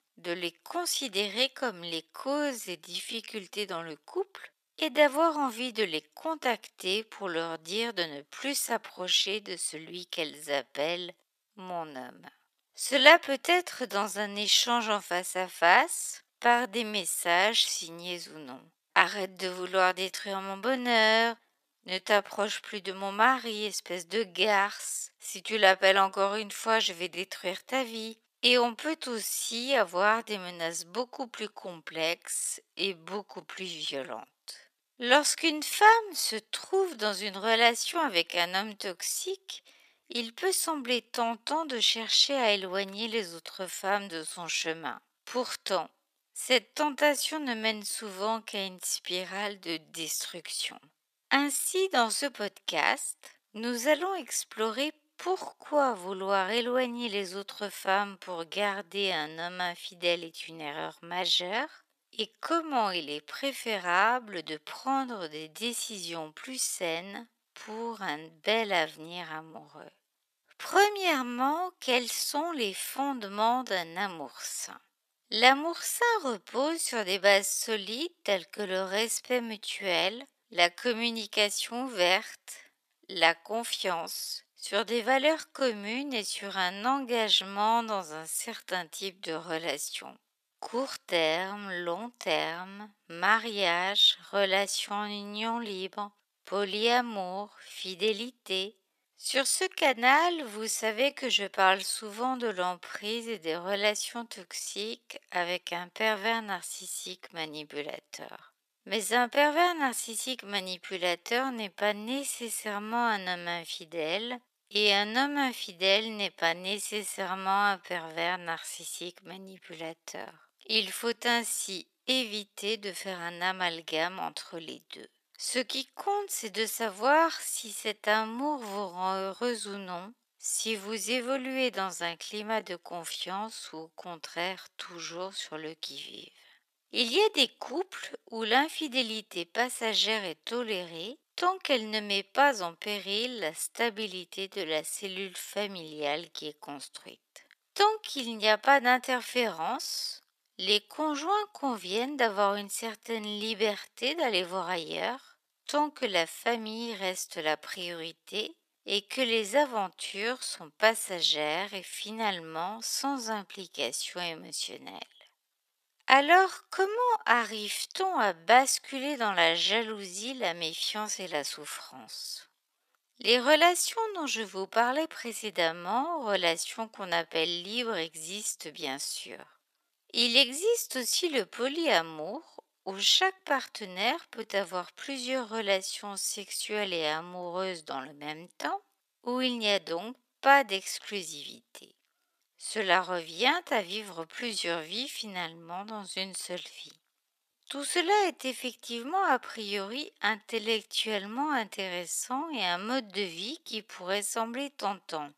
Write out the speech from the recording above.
de les considérer comme les causes et difficultés dans le couple, et d'avoir envie de les contacter pour leur dire de ne plus s'approcher de celui qu'elles appellent mon homme. Cela peut être dans un échange en face à face, par des messages signés ou non. Arrête de vouloir détruire mon bonheur, ne t'approche plus de mon mari, espèce de garce, si tu l'appelles encore une fois je vais détruire ta vie. Et on peut aussi avoir des menaces beaucoup plus complexes et beaucoup plus violentes. Lorsqu'une femme se trouve dans une relation avec un homme toxique, il peut sembler tentant de chercher à éloigner les autres femmes de son chemin. Pourtant, cette tentation ne mène souvent qu'à une spirale de destruction. Ainsi, dans ce podcast, nous allons explorer pourquoi vouloir éloigner les autres femmes pour garder un homme infidèle est une erreur majeure et comment il est préférable de prendre des décisions plus saines pour un bel avenir amoureux. Premièrement, quels sont les fondements d'un amour sain L'amour sain repose sur des bases solides telles que le respect mutuel, la communication ouverte, la confiance, sur des valeurs communes et sur un engagement dans un certain type de relation court terme, long terme, mariage, relations en union libre, polyamour, fidélité. Sur ce canal, vous savez que je parle souvent de l'emprise et des relations toxiques avec un pervers narcissique manipulateur. Mais un pervers narcissique manipulateur n'est pas nécessairement un homme infidèle, et un homme infidèle n'est pas nécessairement un pervers narcissique manipulateur. Il faut ainsi éviter de faire un amalgame entre les deux. Ce qui compte, c'est de savoir si cet amour vous rend heureux ou non, si vous évoluez dans un climat de confiance ou au contraire toujours sur le qui vive. Il y a des couples où l'infidélité passagère est tolérée tant qu'elle ne met pas en péril la stabilité de la cellule familiale qui est construite. Tant qu'il n'y a pas d'interférence, les conjoints conviennent d'avoir une certaine liberté d'aller voir ailleurs, tant que la famille reste la priorité et que les aventures sont passagères et finalement sans implication émotionnelle. Alors comment arrive-t-on à basculer dans la jalousie, la méfiance et la souffrance Les relations dont je vous parlais précédemment, relations qu'on appelle libres, existent bien sûr. Il existe aussi le polyamour, où chaque partenaire peut avoir plusieurs relations sexuelles et amoureuses dans le même temps, où il n'y a donc pas d'exclusivité. Cela revient à vivre plusieurs vies finalement dans une seule vie. Tout cela est effectivement a priori intellectuellement intéressant et un mode de vie qui pourrait sembler tentant,